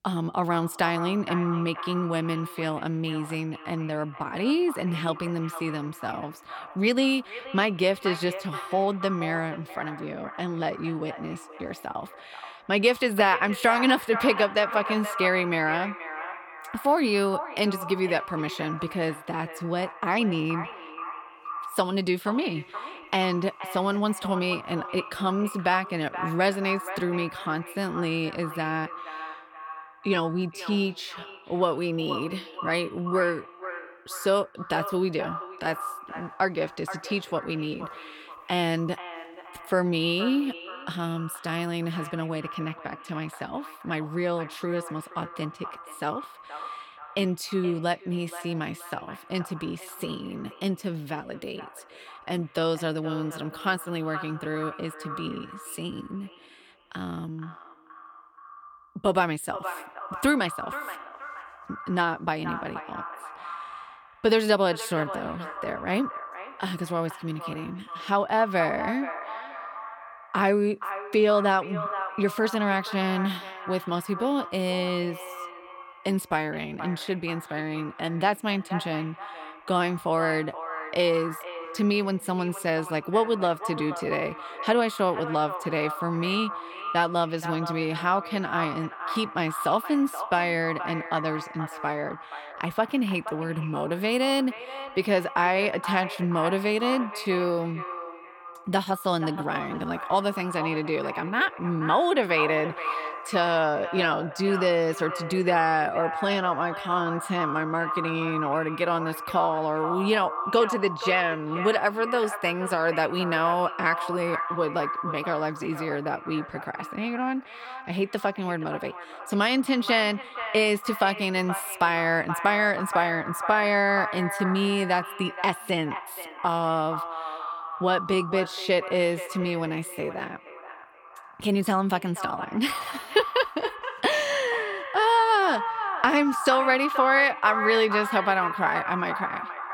um, around styling and making women feel amazing in their bodies and helping them see themselves. Really, my gift is just to hold the mirror in front of you and let you witness yourself. My gift is that I'm strong enough to pick up that fucking scary mirror for you and just give you that permission because that's what I need someone to do for me. And someone once told me, and it comes back and it resonates through me constantly is that, you know, we teach what we need, right? We're so, that's what we do. That's our gift is to teach what we need. And for me, um, styling has been a way to connect back to myself, my real, truest, most authentic self. And to let me see myself and to be seen and to validate. And those are the wounds that I'm constantly working through is to be seen. Um, but by myself, through myself, not by anybody else. But there's a double-edged sword though, there, right? Because uh, we're always communicating. However, I feel that your first interaction with most people is. Inspiring and should be inspiring. And that's my intention going forward. Is to me, when someone says, like, what would love to do today? How do I show up with love today? For me, that love is going to be, how can I in- keep myself inspired and others inspired? I fucking hate the word motivated because I attach motivated to. The hustle and the grind, and like all the things I need to do. Like, I'm not motivated to, you know, do this or to do that or plan out my content, my marketing, or to get on this call or, you know, go to the gym, whatever those things are that we know actually would like make our lives easier that we procrastinate on. I hate the fucking word motivate. So, my intention is to fucking inspire, inspire, inspire, inspire. And to me, that's the essence of. What big bitch shit is to me when I say that? Can you tell I'm fucking stalling? ah, I'm so ready for it. I really just hope I don't cry. I might cry.